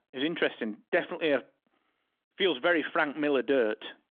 uh it was interesting. Definitely a feels very Frank Miller dirt.